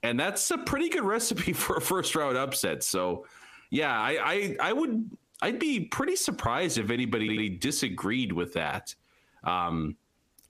And that's a pretty good recipe for a first round upset. So, yeah, I I, I would. I'd be pretty surprised if anybody disagreed with that, um,